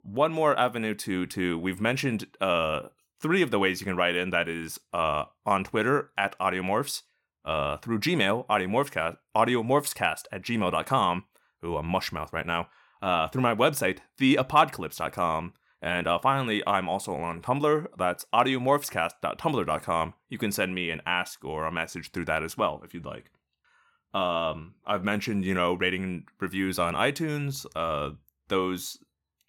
One more avenue to, to we've mentioned uh, three of the ways you can write in that is uh, on Twitter at Audiomorphs uh, through Gmail, Audiomorphscast, Audiomorphscast at gmail.com. Ooh, a mush mouth right now, uh, through my website, theapodclips.com. And uh, finally, I'm also on Tumblr. That's audiomorphscast.tumblr.com. You can send me an ask or a message through that as well, if you'd like. Um, I've mentioned, you know, rating reviews on iTunes. Uh, those,